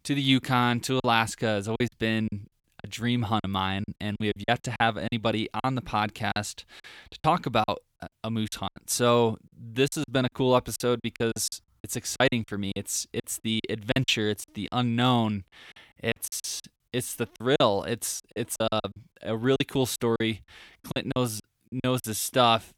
to the Yukon, to Alaska, has always been a dream hunt of mine. And we have yet to have anybody on the podcast to talk about a moose hunt. So this has been a cool episode because. It's exciting for me it's it's the adventure it's the unknown it's it's the thrill it's it's a a really cool story clint knows knows this stuff